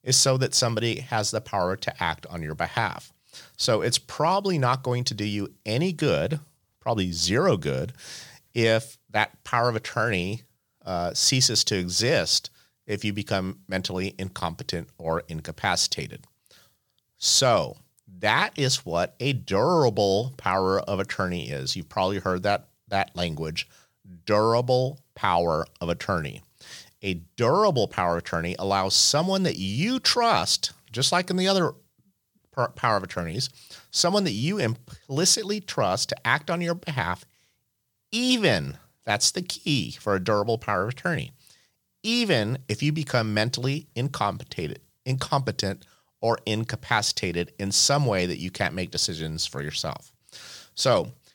is so that somebody has the power to act on your behalf. So it's probably not going to do you any good, probably zero good, if that power of attorney. Uh, ceases to exist if you become mentally incompetent or incapacitated. So, that is what a durable power of attorney is. You've probably heard that that language durable power of attorney. A durable power of attorney allows someone that you trust, just like in the other power of attorneys, someone that you implicitly trust to act on your behalf even that's the key for a durable power of attorney, even if you become mentally incompetent or incapacitated in some way that you can't make decisions for yourself. So,